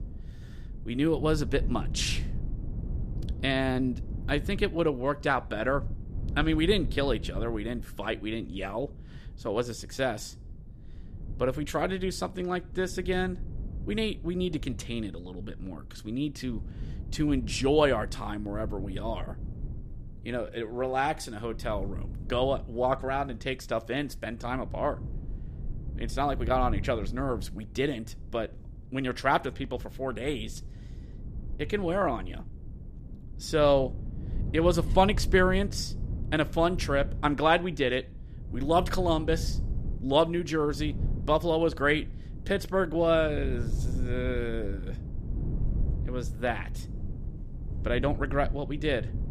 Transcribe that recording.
we knew it was a bit much, and I think it would have worked out better. I mean, we didn't kill each other, we didn't fight, we didn't yell, so it was a success. But if we try to do something like this again, we need we need to contain it a little bit more because we need to to enjoy our time wherever we are, you know, it relax in a hotel room, go walk around and take stuff in, spend time apart. It's not like we got on each other's nerves, we didn't. But when you're trapped with people for four days, it can wear on you. So it was a fun experience and a fun trip. I'm glad we did it. We loved Columbus, loved New Jersey. Buffalo was great. Pittsburgh was. Uh, it was that. But I don't regret what we did.